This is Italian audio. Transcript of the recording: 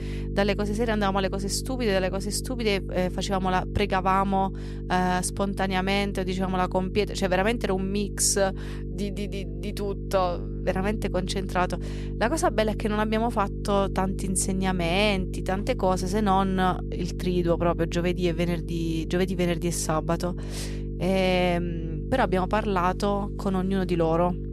dalle cose serie andavamo alle cose stupide dalle cose stupide eh, la, pregavamo eh, spontaneamente o dicevamo la compieta cioè veramente era un mix di, di, di, di tutto veramente concentrato la cosa bella è che non abbiamo fatto tanti insegnamenti tante cose se non il triduo proprio giovedì, e venerdì, giovedì venerdì e sabato e, però abbiamo parlato con ognuno di loro